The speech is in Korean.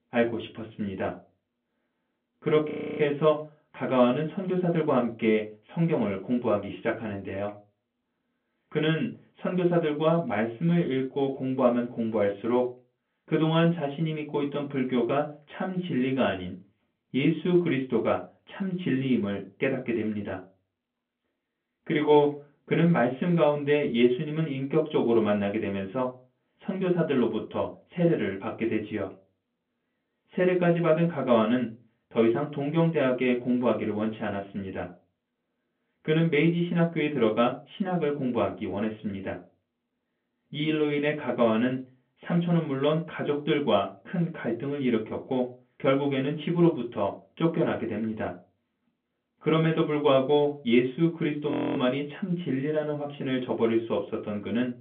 알고 싶었습니다. 그렇게 해서 가가와는 선교사들과 함께 성경을 공부하기 시작하는데요. 그는 선교사들과 말씀을 읽고 공부하면 공부할수록 그동안 자신이 믿고 있던 불교가 참 진리가 아닌 예수 그리스도가 참 진리임을 깨닫게 됩니다. 그리고 그는 말씀 가운데 예수님을 인격적으로 만나게 되면서 선교사들로부터 세례를 받게 되지요. 세례까지 받은 가가와는 더 이상 동경대학에 공부하기를 원치 않았습니다. 그는 메이지 신학교에 들어가 신학을 공부하기 원했습니다. 이 일로 인해 가가와는 삼촌은 물론 가족들과 큰 갈등을 일으켰고 결국에는 집으로부터 쫓겨나게 됩니다. 그럼에도 불구하고 예수 그리스도만이 참 진리라는 확신을 저버릴 수 없었던 그는